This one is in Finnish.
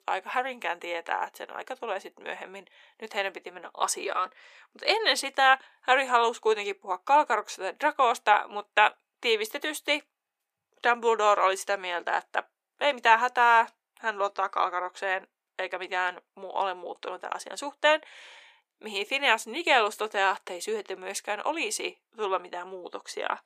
aika Harrynkään tietää, että sen aika tulee sitten myöhemmin. Nyt heidän piti mennä asiaan. Mutta ennen sitä, Harry halusi kuitenkin puhua ja drakoosta, mutta tiivistetysti Dumbledore oli sitä mieltä, että ei mitään hätää, hän luottaa kalkarokseen, eikä mitään muu ole muuttunut tämän asian suhteen. Mihin Phineas Nigellus toteaa, että ei syy, että myöskään olisi tulla mitään muutoksia.